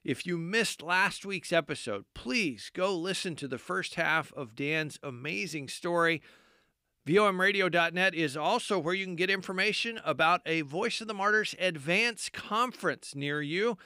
If you missed last week's episode, please go listen to the first half of Dan's amazing story. VOMradio.net is also where you can get information about a Voice of the Martyrs advance conference near you.